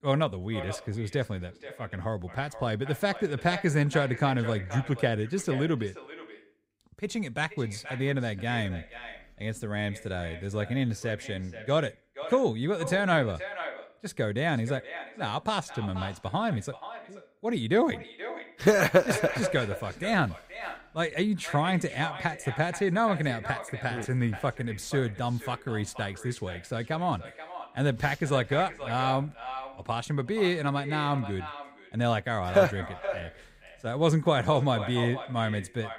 well, not the weirdest, because it was definitely that fucking horrible Pats play. But the fact that the Packers then tried to kind of like duplicate it just a little bit. Pitching it backwards at the end of that game against the Rams today, there's like an interception. Got it. Cool, you got the turnover. Just go down. He's like, "No, I will pass it to my mate's behind me." He's like, "What are you doing?" just, just go the fuck down. Like, are you trying to out the pats here? No one can out the pats yeah. in the fucking absurd dumb fuckery stakes this week. So come on. And the pack is like, "Uh, oh, um, I'll pass him a beer." And I'm like, nah, I'm good." And they're like, "All right, I'll drink it." There. So it wasn't quite all my beer moments, but